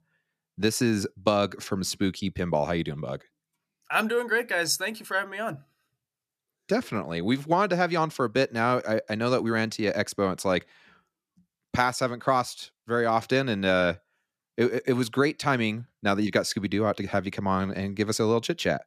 this is bug from spooky pinball how you doing bug i'm doing great guys thank you for having me on definitely we've wanted to have you on for a bit now i, I know that we ran to you at expo and it's like paths haven't crossed very often and uh, it, it was great timing now that you've got scooby-doo out to have you come on and give us a little chit-chat